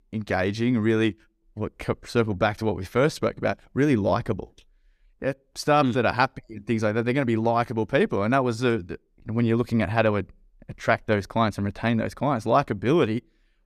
engaging, really what circle back to what we first spoke about, really likable. Staff that are happy, things like that—they're going to be likable people. And that was the, the, when you're looking at how to attract those clients and retain those clients. Likability